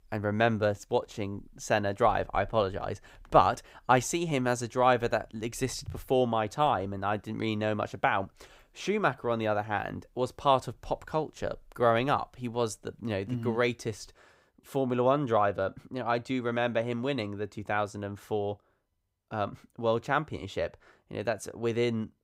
and remember watching Senna drive, I apologise. But I see him as a driver that existed before my time and I didn't really know much about schumacher on the other hand was part of pop culture growing up he was the you know the mm-hmm. greatest formula one driver you know i do remember him winning the 2004 um world championship you know that's within